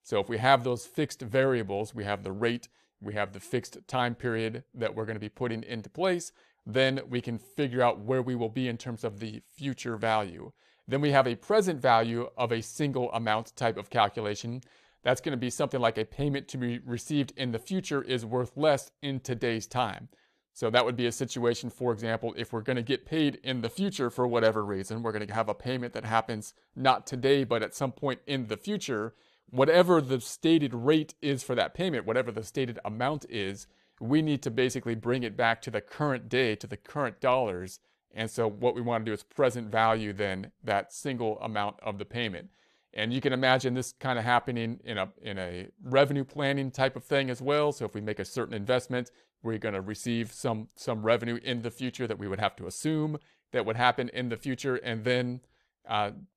so, if we have those fixed variables, we have the rate, we have the fixed time period that we're gonna be putting into place, then we can figure out where we will be in terms of the future value. Then we have a present value of a single amount type of calculation. That's gonna be something like a payment to be received in the future is worth less in today's time. So, that would be a situation, for example, if we're gonna get paid in the future for whatever reason, we're gonna have a payment that happens not today, but at some point in the future whatever the stated rate is for that payment whatever the stated amount is we need to basically bring it back to the current day to the current dollars and so what we want to do is present value then that single amount of the payment and you can imagine this kind of happening in a, in a revenue planning type of thing as well so if we make a certain investment we're going to receive some some revenue in the future that we would have to assume that would happen in the future and then uh